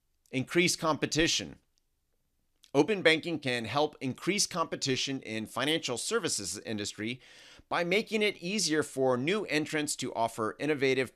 Increased competition. Open banking can help increase competition in financial services industry by making it easier for new entrants to offer innovative